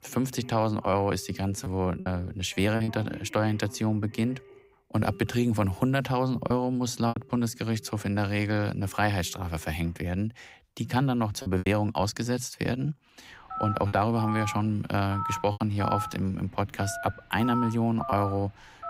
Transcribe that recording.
50.000 Euro ist die ganze, wo eine, eine schwere Hinter- Steuerhinterziehung beginnt. Und ab Betrieben von 100.000 Euro muss laut Bundesgerichtshof in der Regel eine Freiheitsstrafe verhängt werden. Die kann dann noch zur Bewährung ausgesetzt werden. Und auch darüber haben wir schon äh, gesprochen hier oft im, im Podcast: Ab einer Million Euro